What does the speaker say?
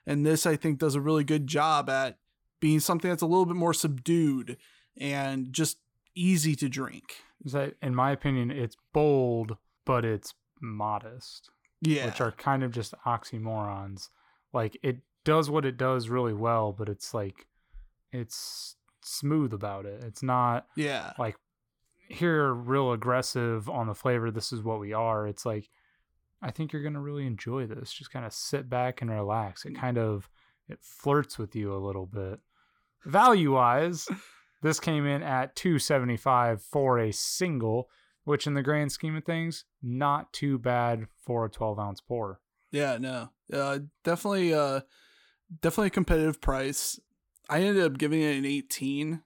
and this i think does a really good job at being something that's a little bit more subdued and just easy to drink is that, in my opinion it's bold but it's modest yeah which are kind of just oxymorons like it does what it does really well, but it's like it's smooth about it. It's not yeah like here real aggressive on the flavor, this is what we are. It's like I think you're gonna really enjoy this. Just kind of sit back and relax. It kind of it flirts with you a little bit. Value wise, this came in at 275 for a single, which in the grand scheme of things, not too bad for a 12 ounce pour. Yeah, no, uh, definitely, uh, definitely a competitive price. I ended up giving it an 18